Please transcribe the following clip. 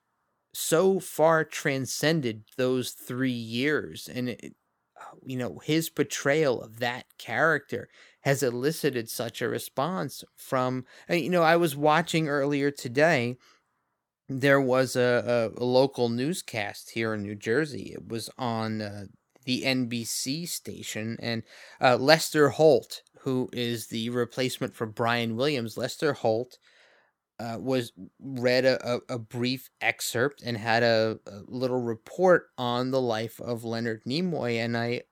so far transcended those three years. And, it, you know, his portrayal of that character has elicited such a response from, you know, I was watching earlier today. There was a, a, a local newscast here in New Jersey. It was on, uh, the NBC station and uh, Lester Holt, who is the replacement for Brian Williams, Lester Holt uh, was read a, a, a brief excerpt and had a, a little report on the life of Leonard Nimoy. And I,